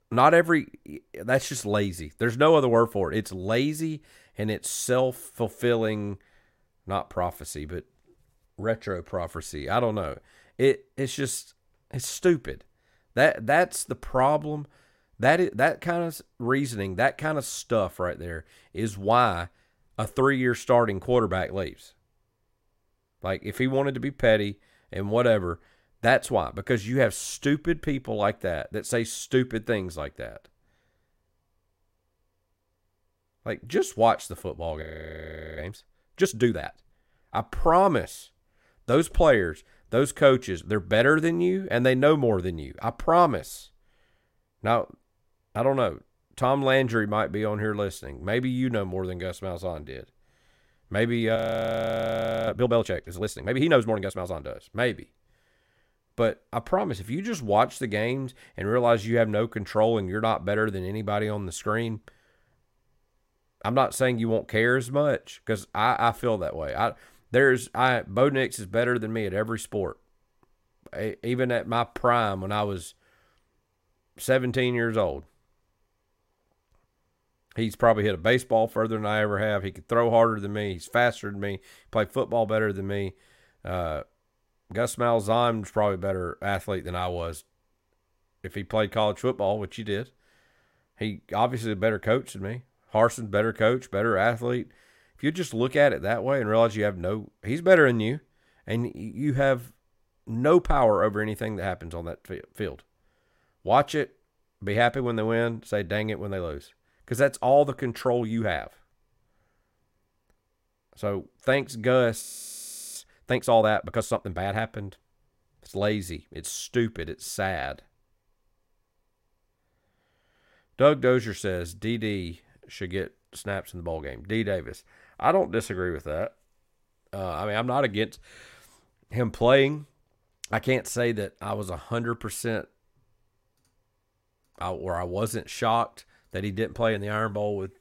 Not every that's just lazy. There's no other word for it. It's lazy and it's self-fulfilling not prophecy, but retro prophecy. I don't know. it It's just it's stupid. That, that's the problem. That, is, that kind of reasoning, that kind of stuff right there is why a three year starting quarterback leaves. Like, if he wanted to be petty and whatever, that's why. Because you have stupid people like that that say stupid things like that. Like, just watch the football games. Just do that. I promise those players. Those coaches, they're better than you, and they know more than you. I promise. Now, I don't know. Tom Landry might be on here listening. Maybe you know more than Gus Malzahn did. Maybe uh, Bill Belichick is listening. Maybe he knows more than Gus Malzahn does. Maybe, but I promise, if you just watch the games and realize you have no control and you're not better than anybody on the screen, I'm not saying you won't care as much because I, I feel that way. I. There is I Bo is better than me at every sport. I, even at my prime when I was seventeen years old. He's probably hit a baseball further than I ever have. He could throw harder than me. He's faster than me. He played football better than me. Uh Gus Malzahn's probably a better athlete than I was. If he played college football, which he did. He obviously a better coach than me. Harson's better coach, better athlete you just look at it that way and realize you have no, he's better than you, and you have no power over anything that happens on that field. Watch it. Be happy when they win. Say dang it when they lose, because that's all the control you have. So thanks, Gus. Thanks all that because something bad happened. It's lazy. It's stupid. It's sad. Doug Dozier says D.D. D. should get snaps in the ball game. D. Davis. I don't disagree with that. Uh, I mean, I'm not against him playing. I can't say that I was hundred percent, or I wasn't shocked that he didn't play in the Iron Bowl with,